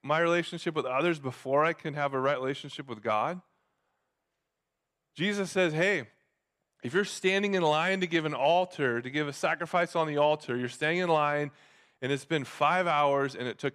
my relationship with others before I can have a right relationship with God. Jesus says, hey if you're standing in line to give an altar to give a sacrifice on the altar you're staying in line and it's been five hours and it